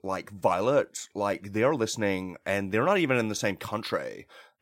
like Violet like they're listening and they're not even in the same country